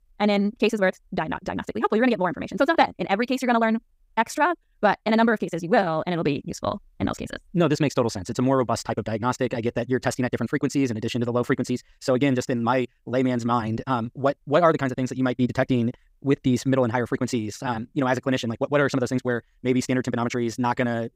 And in cases where it's diagnostically helpful, you're gonna get more information. So it's not that in every case you're gonna learn extra, but in a number of cases you will and it'll be useful in those cases. No, this makes total sense. It's a more robust type of diagnostic. I get that you're testing at different frequencies in addition to the low frequencies. So again, just in my layman's mind, um, what what are the kinds of things that you might be detecting with these middle and higher frequencies? Um, you know, as a clinician, like what, what are some of those things where maybe standard tympanometry is not going to